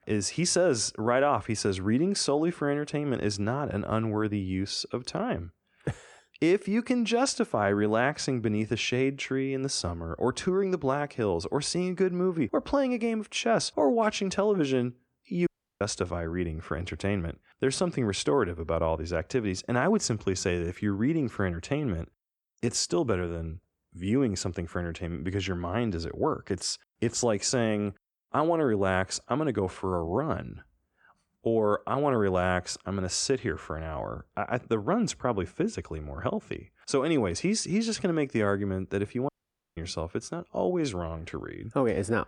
is, he says, right off, he says, reading solely for entertainment is not an unworthy use of time. if you can justify relaxing beneath a shade tree in the summer, or touring the Black Hills, or seeing a good movie, or playing a game of chess, or watching television, you justify reading for entertainment. There's something restorative about all these activities. And I would simply say that if you're reading for entertainment, it's still better than viewing something for entertainment because your mind is at work it's it's like saying I want to relax I'm gonna go for a run or I want to relax I'm gonna sit here for an hour I, I, the run's probably physically more healthy so anyways he's he's just gonna make the argument that if you want yourself it's not always wrong to read okay oh, yeah, it's not